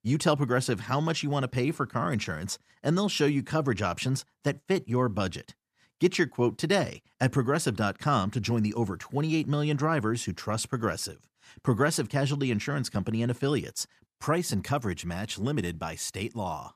You tell Progressive how much you want to pay for car insurance, and they'll show you coverage options that fit your budget. Get your quote today at progressive.com to join the over 28 million drivers who trust Progressive. Progressive Casualty Insurance Company and Affiliates. Price and coverage match limited by state law.